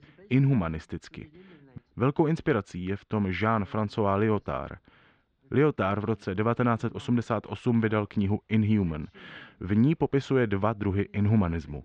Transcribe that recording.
inhumanisticky. Velkou inspirací je v tom Jean-François Lyotard. Lyotard v roce 1988 vydal knihu Inhuman. V ní popisuje dva druhy inhumanismu.